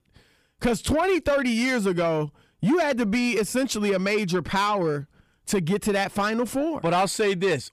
Because 20, 30 years ago, you had to be essentially a major power to get to that final four. But I'll say this